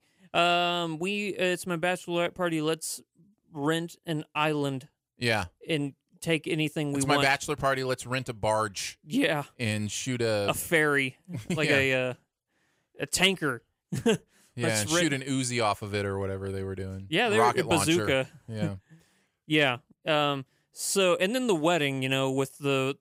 um, we it's my bachelor party. Let's rent an island. Yeah, and take anything it's we want. It's my bachelor party. Let's rent a barge. Yeah, and shoot a a ferry like yeah. a a tanker. let's yeah, us shoot rent. an Uzi off of it or whatever they were doing. Yeah, they the a bazooka. Yeah, yeah. Um, so and then the wedding, you know, with the